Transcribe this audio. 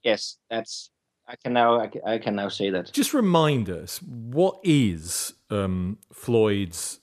yes, that's. I can now. I can now say that. Just remind us what is um, Floyd's.